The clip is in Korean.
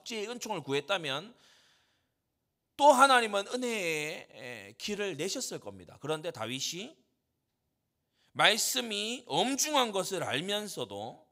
은총을 구했다면, 또 하나님은 은혜의 길을 내셨을 겁니다. 그런데 다윗이 말씀이 엄중한 것을 알면서도